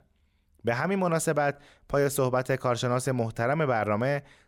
به همین مناسبت پای صحبت کارشناس محترم برنامه